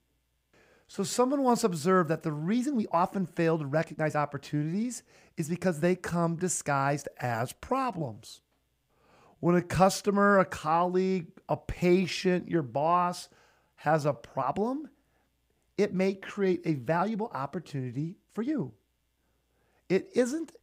So, someone once observed that the reason we often fail to recognize opportunities is because they come disguised as problems. When a customer, a colleague, a patient, your boss has a problem, it may create a valuable opportunity for you. It isn't